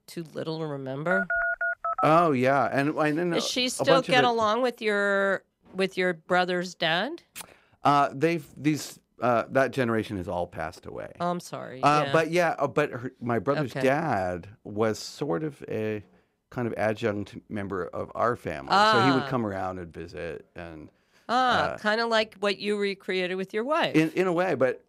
too little to remember oh yeah and why didn't she still get the, along with your with your brother's dad uh they've these uh, that generation has all passed away oh, i'm sorry yeah. Uh, but yeah but her, my brother's okay. dad was sort of a kind of adjunct member of our family ah. so he would come around and visit and ah, uh, kind of like what you recreated with your wife in, in a way but